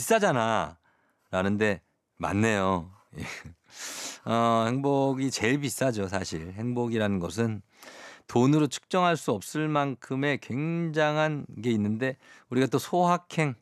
라는데, 맞네요. 어, 행복이 제일 비싸죠, 사실. 행복이라는 것은. 돈으로 측정할 수 없을 만큼의 굉장한 게 있는데, 우리가 또 소확행,